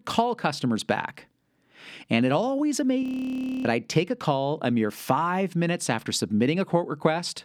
call customers back. And it always amazed that I'd take a call a mere five minutes after submitting a quote request,